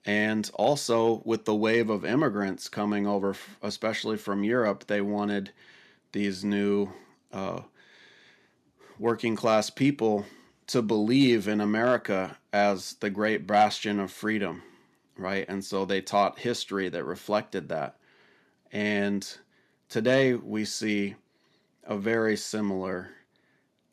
and also, with the wave of immigrants coming over, f- especially from Europe, they wanted these new uh, working class people. To believe in America as the great bastion of freedom right and so they taught history that reflected that and today we see a very similar